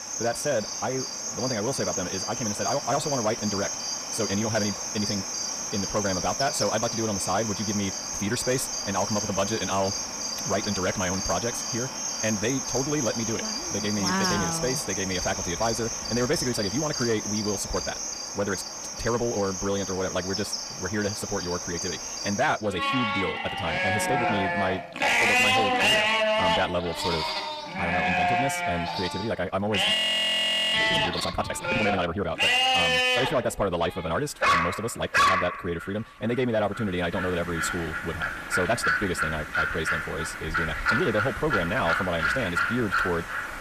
But that said, I the one thing i will say about them is i came in and said I, I also want to write and direct so and you don't have any anything in the program about that so i'd like to do it on the side would you give me theater space and i'll come up with a budget and i'll write and direct my own projects here and they totally let me do it wow. they gave me wow. they gave me the space they gave me a faculty advisor and they were basically just like if you want to create we will support that whether it's terrible or brilliant or whatever like we're just we're here to support your creativity and that was a huge deal at the time and has stayed with me my for the my whole career um that level of sort of i don't know inventiveness and creativity like i i'm always doing weird little side projects that people may or may not ever hear about but um but I feel like that's part of the life of an artist. Uh, most of us like to have that creative freedom, and they gave me that opportunity. And I don't know that every school would have. So that's the biggest thing I I praise them for is is doing that. And really, their whole program now, from what I understand, is geared toward